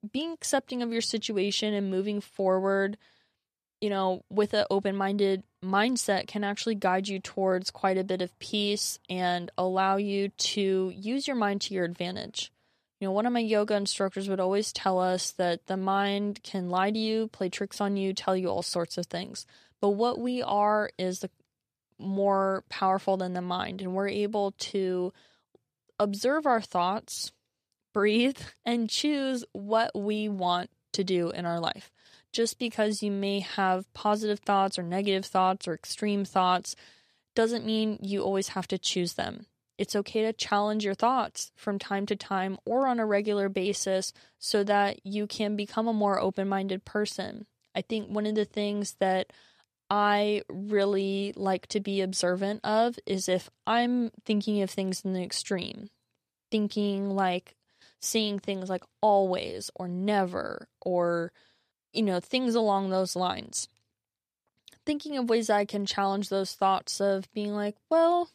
being accepting of your situation and moving forward you know with an open-minded, Mindset can actually guide you towards quite a bit of peace and allow you to use your mind to your advantage. You know, one of my yoga instructors would always tell us that the mind can lie to you, play tricks on you, tell you all sorts of things. But what we are is more powerful than the mind, and we're able to observe our thoughts, breathe, and choose what we want to do in our life just because you may have positive thoughts or negative thoughts or extreme thoughts doesn't mean you always have to choose them. It's okay to challenge your thoughts from time to time or on a regular basis so that you can become a more open-minded person. I think one of the things that I really like to be observant of is if I'm thinking of things in the extreme. Thinking like seeing things like always or never or you know, things along those lines. Thinking of ways that I can challenge those thoughts of being like, well,